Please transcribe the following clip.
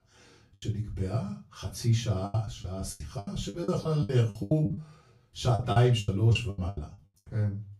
שנקבעה חצי שעה, שעה שיחה, שבדרך כלל נערכו שעתיים, שלוש ומעלה. כן.